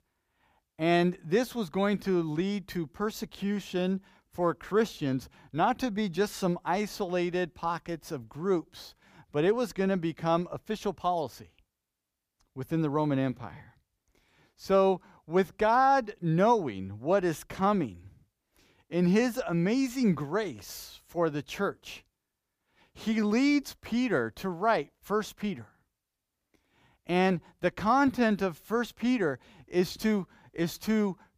And this was going to lead to persecution for Christians, not to be just some isolated pockets of groups, but it was going to become official policy within the Roman Empire. So, with God knowing what is coming in his amazing grace for the church, he leads Peter to write First Peter. And the content of First Peter is to, is to